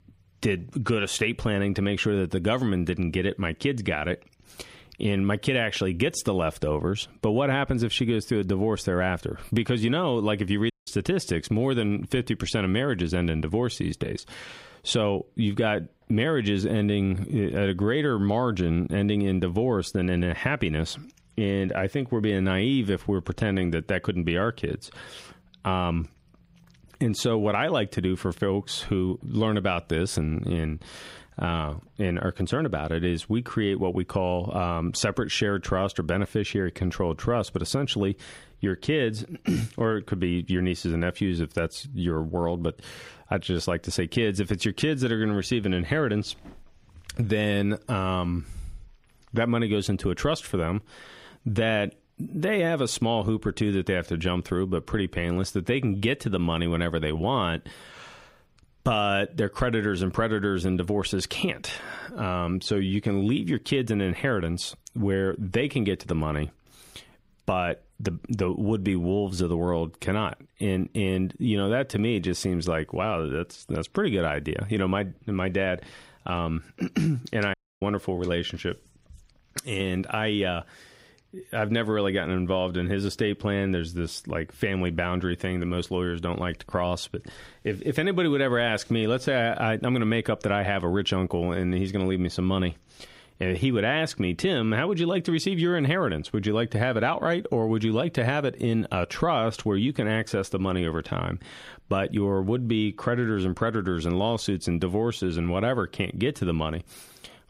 did good estate planning to make sure that the government didn't get it my kids got it and my kid actually gets the leftovers but what happens if she goes through a divorce thereafter because you know like if you read statistics more than 50% of marriages end in divorce these days so you've got marriages ending at a greater margin ending in divorce than in a happiness and I think we're being naive if we're pretending that that couldn't be our kids um and so, what I like to do for folks who learn about this and and, uh, and are concerned about it is we create what we call um, separate shared trust or beneficiary controlled trust. But essentially, your kids, or it could be your nieces and nephews if that's your world. But I just like to say kids. If it's your kids that are going to receive an inheritance, then um, that money goes into a trust for them that. They have a small hoop or two that they have to jump through, but pretty painless that they can get to the money whenever they want, but their creditors and predators and divorces can't um so you can leave your kids an inheritance where they can get to the money, but the the would be wolves of the world cannot and and you know that to me just seems like wow that's that's a pretty good idea you know my my dad um and I wonderful relationship and i uh I've never really gotten involved in his estate plan. There's this like family boundary thing that most lawyers don't like to cross. But if, if anybody would ever ask me, let's say I, I, I'm i going to make up that I have a rich uncle and he's going to leave me some money. And he would ask me, Tim, how would you like to receive your inheritance? Would you like to have it outright or would you like to have it in a trust where you can access the money over time? But your would be creditors and predators and lawsuits and divorces and whatever can't get to the money.